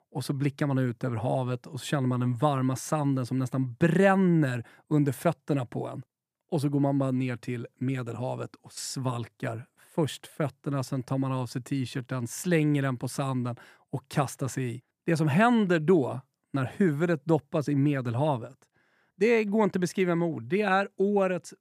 och så blickar man ut över havet och så känner man den varma sanden som nästan bränner under fötterna på en och så går man bara ner till Medelhavet och svalkar först fötterna sen tar man av sig t-shirten, slänger den på sanden och kastar sig i. Det som händer då, när huvudet doppas i Medelhavet, det går inte att beskriva med ord. Det är årets